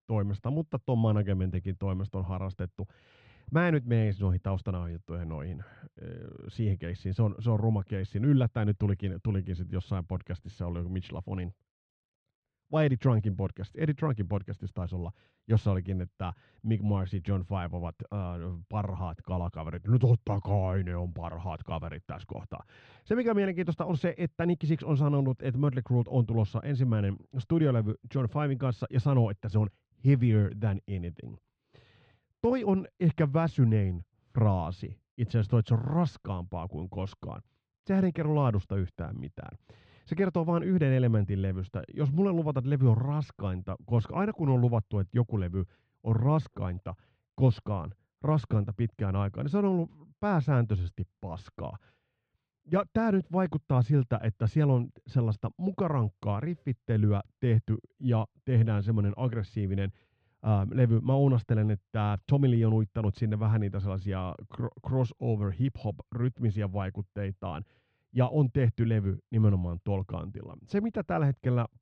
toimesta, mutta Tom Managementin toimesta on harrastettu. Mä en nyt mene ensin noihin taustana ohjattuihin noihin siihen keissiin. Se on, se on rumakeissiin. Yllättäen nyt tulikin, tulikin sitten jossain podcastissa oli Mitch Lafonin vai Eddie Trunkin podcast? Eddie Trunkin podcastista taisi olla, jossa olikin, että Mick Marcy ja John Five ovat äh, parhaat kalakaverit. No totta kai ne on parhaat kaverit tässä kohtaa. Se, mikä on mielenkiintoista, on se, että Nicky on sanonut, että Mötley Crue on tulossa ensimmäinen studiolevy John Fivein kanssa ja sanoo, että se on heavier than anything. Toi on ehkä väsynein fraasi. Itse asiassa toi, se on raskaampaa kuin koskaan. Sehän ei kerro laadusta yhtään mitään. Se kertoo vain yhden elementin levystä. Jos mulle luvataan, että levy on raskainta, koska aina kun on luvattu, että joku levy on raskainta koskaan, raskainta pitkään aikaan, niin se on ollut pääsääntöisesti paskaa. Ja tämä nyt vaikuttaa siltä, että siellä on sellaista mukarankkaa riffittelyä tehty ja tehdään semmoinen aggressiivinen. Uh, levy. Mä unastelen, että Tommy Lee on uittanut sinne vähän niitä sellaisia gro- crossover hip-hop rytmisiä vaikutteitaan ja on tehty levy nimenomaan tolkaantilla. Se, mitä tällä hetkellä